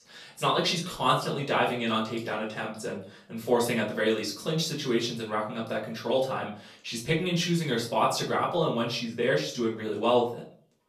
It's not like she's constantly diving in on takedown attempts and forcing at the very least clinch situations and racking up that control time she's picking and choosing her spots to grapple and when she's there she's doing really well with it